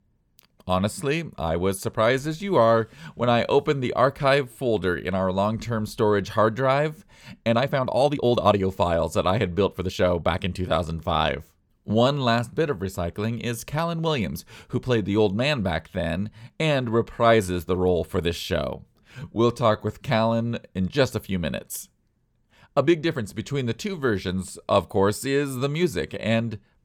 Honestly, I was surprised as you are when I opened the archive folder in our long term storage hard drive and I found all the old audio files that I had built for the show back in 2005. One last bit of recycling is Callan Williams, who played the old man back then and reprises the role for this show. We'll talk with Callan in just a few minutes. A big difference between the two versions, of course, is the music and